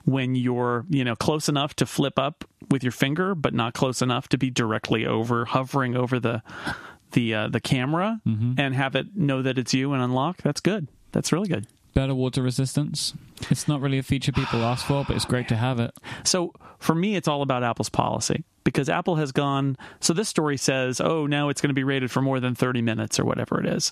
when you're you know close enough to flip up with your finger, but not close enough to be directly over, hovering over the the uh, the camera, mm-hmm. and have it know that it's you and unlock. That's good. That's really good. Better water resistance. It's not really a feature people ask for, but it's great yeah. to have it. So for me, it's all about Apple's policy. Because Apple has gone. So, this story says, oh, now it's going to be rated for more than 30 minutes or whatever it is.